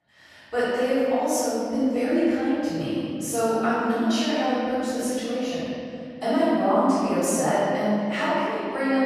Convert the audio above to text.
But they have also been very kind to me, so I'm not sure how to approach the situation. Am I wrong to be upset? And how can I bring up